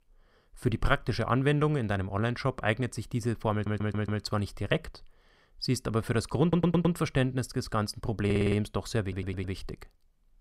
Für die praktische Anwendung in deinem Onlineshop eignet sich diese Formel zwar nicht direkt, sie ist aber für das Grundverständnis des ganzen Problems doch sehr wichtig.